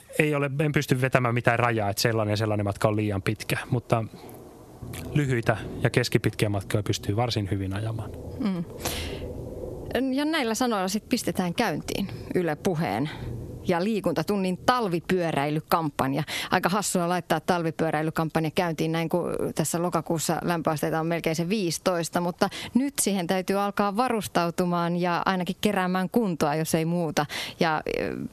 ei ole, en pysty vetämään mitään rajaa, että sellainen ja sellainen matka on liian pitkä, mutta lyhyitä ja keskipitkiä matkoja pystyy varsin hyvin ajamaan. Mm. Ja näillä sanoilla sitten pistetään käyntiin Yle puheen ja liikuntatunnin talvipyöräilykampanja. Aika hassua laittaa talvipyöräilykampanja käyntiin näin kuin tässä lokakuussa lämpöasteita on melkein se 15, mutta nyt siihen täytyy alkaa varustautumaan ja ainakin keräämään kuntoa, jos ei muuta, ja